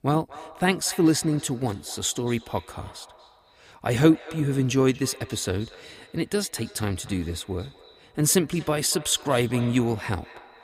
Well, thanks for listening to Once a Story podcast. I hope you have enjoyed this episode, and it does take time to do this work. And simply by subscribing, you will help.